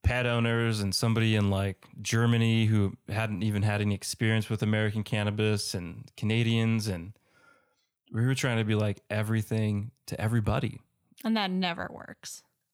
pet owners and somebody in like Germany who hadn't even had any experience with American cannabis and Canadians and we were trying to be like everything to everybody. And that never works.